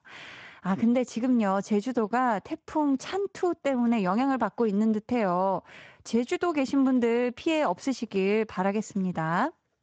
아, 근데 지금요, 제주도가 태풍 찬투 때문에 영향을 받고 있는 듯해요. 제주도 계신 분들 피해 없으시길 바라겠습니다.